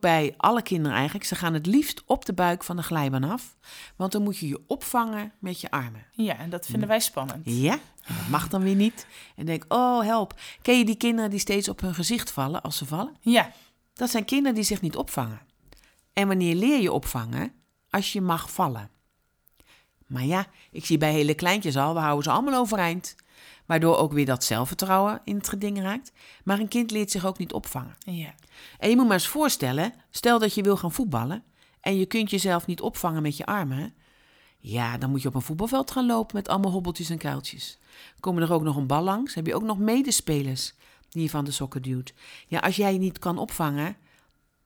bij alle kinderen eigenlijk. Ze gaan het liefst op de buik van de glijbaan af, want dan moet je je opvangen met je armen. Ja, en dat vinden wij spannend. Ja? Dat mag dan weer niet? En denk, oh help. Ken je die kinderen die steeds op hun gezicht vallen als ze vallen? Ja. Dat zijn kinderen die zich niet opvangen. En wanneer leer je opvangen als je mag vallen? Maar ja, ik zie bij hele kleintjes al, we houden ze allemaal overeind. Waardoor ook weer dat zelfvertrouwen in het geding raakt. Maar een kind leert zich ook niet opvangen. Ja. En je moet maar eens voorstellen, stel dat je wil gaan voetballen... en je kunt jezelf niet opvangen met je armen. Ja, dan moet je op een voetbalveld gaan lopen met allemaal hobbeltjes en kuiltjes. Komen er ook nog een bal langs, heb je ook nog medespelers die je van de sokken duwt. Ja, als jij je niet kan opvangen...